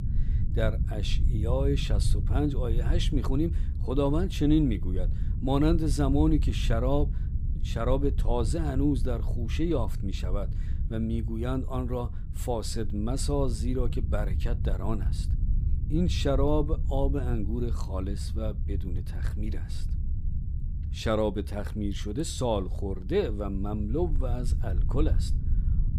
در اشعیا 65 آیه 8 میخونیم خداوند چنین میگوید مانند زمانی که شراب شراب تازه هنوز در خوشه یافت می شود و می گویند آن را فاسد مساز زیرا که برکت در آن است این شراب آب انگور خالص و بدون تخمیر است شراب تخمیر شده سال خورده و مملو و از الکل است